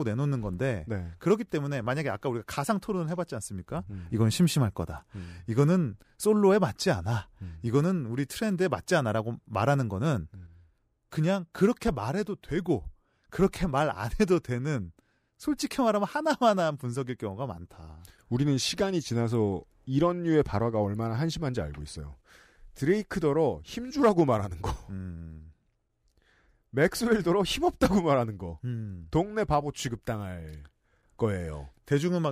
내놓는 건데 네. 그렇기 때문에 만약에 아까 우리가 가상토론을 해봤지 않습니까 음. 이건 심심할 거다 음. 이거는 솔로에 맞지 않아 음. 이거는 우리 트렌드에 맞지 않아 라고 말하는 거는 음. 그냥 그렇게 말해도 되고 그렇게 말안 해도 되는 솔직히 말하면 하나만한 분석일 경우가 많다 우리는 시간이 지나서 이런 류의 발화가 얼마나 한심한지 알고 있어요 드레이크 더러 힘주라고 말하는 거 음. 맥스웰도로 힘없다고 말하는 거. 음. 동네 바보 취급당할 거예요.